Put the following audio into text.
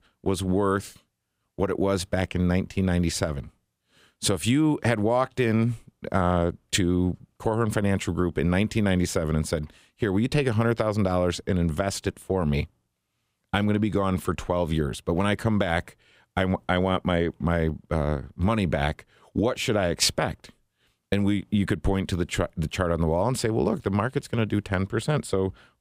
was worth what it was back in 1997 so if you had walked in uh, to Corhorn financial group in 1997 and said here will you take $100000 and invest it for me i'm going to be gone for 12 years but when i come back i, w- I want my, my uh, money back what should i expect and we, you could point to the, tr- the chart on the wall and say well look the market's going to do 10% so